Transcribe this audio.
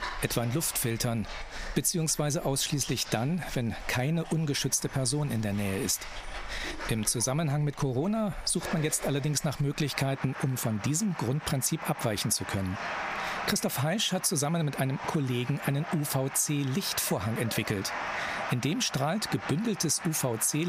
etwa in Luftfiltern, beziehungsweise ausschließlich dann, wenn keine ungeschützte Person in der Nähe ist. Im Zusammenhang mit Corona sucht man jetzt allerdings nach Möglichkeiten, um von diesem Grundprinzip abweichen zu können. Christoph Heisch hat zusammen mit einem Kollegen einen UVC-Lichtvorhang entwickelt. In dem strahlt gebündeltes